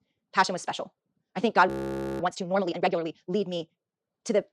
passion was special. I think God wants to normally and regularly lead me to the